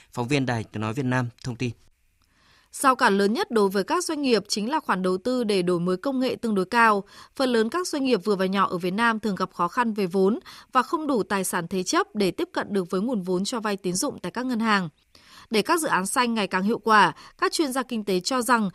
Phóng viên Đài tiếng nói Việt Nam thông tin giao cản lớn nhất đối với các doanh nghiệp chính là khoản đầu tư để đổi mới công nghệ tương đối cao. Phần lớn các doanh nghiệp vừa và nhỏ ở Việt Nam thường gặp khó khăn về vốn và không đủ tài sản thế chấp để tiếp cận được với nguồn vốn cho vay tín dụng tại các ngân hàng. Để các dự án xanh ngày càng hiệu quả, các chuyên gia kinh tế cho rằng